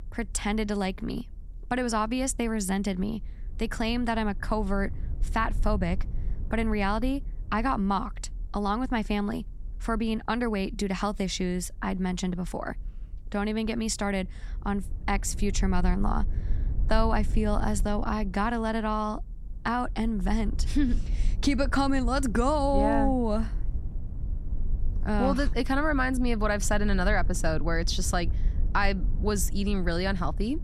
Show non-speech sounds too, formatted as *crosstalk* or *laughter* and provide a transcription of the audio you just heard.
pretended to like me. But it was obvious they resented me. They claimed that I'm a covert, fat phobic, but in reality, I got mocked along with my family for being underweight due to health issues I'd mentioned before. Don't even get me started on ex future mother in law. Though I feel as though I gotta let it all out and vent. *laughs* Keep it coming. Let's go. Yeah. Uh, well, this, it kind of reminds me of what I've said in another episode where it's just like I was eating really unhealthy